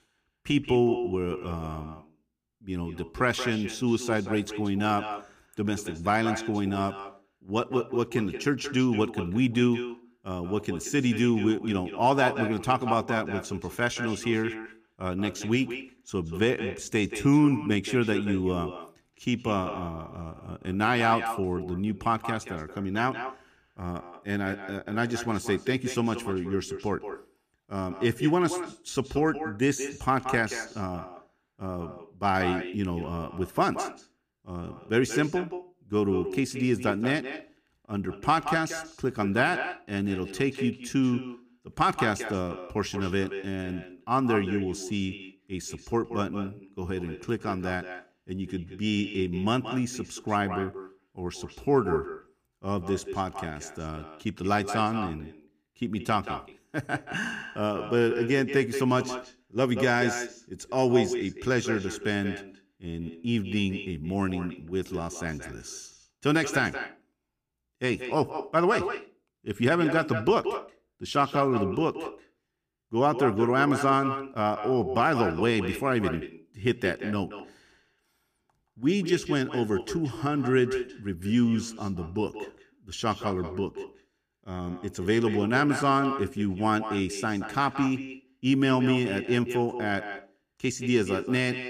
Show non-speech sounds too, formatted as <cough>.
people where um you know, depression, suicide rates going up, domestic violence going up. What, what, what can the church do? What can we do? Uh, what can the city do? We, you know, all that. We're going to talk about that with some professionals here uh, next week. So ve- stay tuned. Make sure that you uh, keep a, a, a, an eye out for the new podcasts that are coming out. Uh, and I, and I just want to say thank you so much for your support. Um, if you want to s- support this podcast. Uh, uh, by, you know, uh, with funds. Uh, very simple. Go to kcds.net under podcast, click on that, and it'll take you to the podcast uh, portion of it. And on there, you will see a support button. Go ahead and click on that, and you could be a monthly subscriber or supporter of this podcast. Uh, keep the lights on and keep me talking. <laughs> uh, but again, thank you so much. Love you guys. It's always a pleasure to spend an evening, a morning with Los Angeles. Till next time. Hey. Oh. By the way, if you haven't got the book, the shock collar, the book, go out there, go to Amazon. Uh, oh, by the way, before I even hit that note, we just went over 200 reviews on the book, the shock collar book. Um, it's available on Amazon. If you want a signed copy, email me at info at KCDS.net,